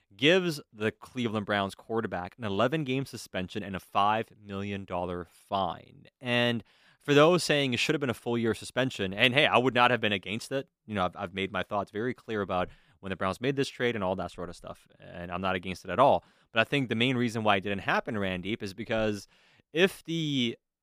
gives the Cleveland Browns quarterback an 11 game suspension and a 5 million dollar fine. And for those saying it should have been a full year suspension and hey, I would not have been against it. You know, I've, I've made my thoughts very clear about when the Browns made this trade and all that sort of stuff. And I'm not against it at all. But I think the main reason why it didn't happen, Randy, is because if the